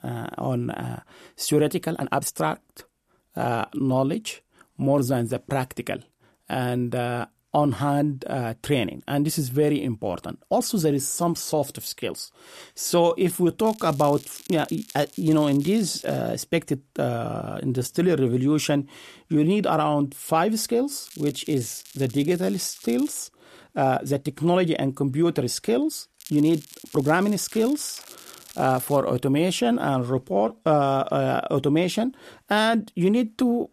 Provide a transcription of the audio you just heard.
on uh, theoretical and abstract uh, knowledge more than the practical and and uh, on hand uh, training. And this is very important. Also, there is some soft of skills. So, if we talk about, yeah, you know, in this uh, expected uh, industrial revolution, you need around five skills, which is the digital skills, uh, the technology and computer skills, you need programming skills uh, for automation and report uh, uh, automation, and you need to